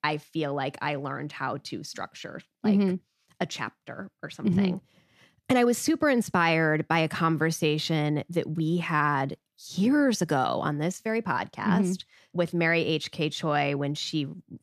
I feel like I learned how to structure like mm-hmm. a chapter or something. Mm-hmm. And I was super inspired by a conversation that we had years ago on this very podcast mm-hmm. with Mary H K Choi when she